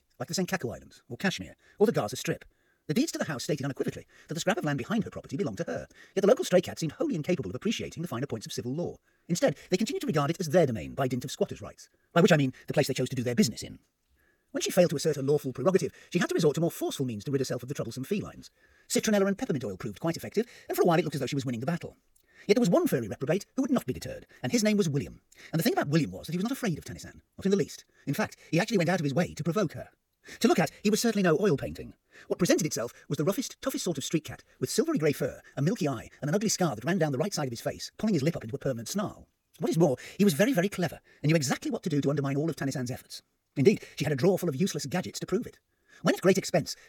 like the Senkaku Islands, or Kashmir, or the Gaza Strip. The deeds to the house stated unequivocally that the scrap of land behind her property belonged to her, yet the local stray cat seemed wholly incapable of appreciating the finer points of civil law. Instead, they continued to regard it as their domain by dint of squatter's rights, by which I mean the place they chose to do their business in. When she failed to assert her lawful prerogative, she had to resort to more forceful means to rid herself of the troublesome felines. Citronella and peppermint oil proved quite effective, and for a while it looked as though she was winning the battle. Yet there was one furry reprobate who would not be deterred, and his name was William and the thing about william was that he was not afraid of tennissan not in the least in fact he actually went out of his way to provoke her to look at he was certainly no oil painting what presented itself was the roughest toughest sort of street cat with silvery grey fur a milky eye and an ugly scar that ran down the right side of his face pulling his lip up into a permanent snarl what is more he was very very clever and knew exactly what to do to undermine all of Tanisan’s efforts. Indeed, she had a drawer full of useless gadgets to prove it. When at great expense,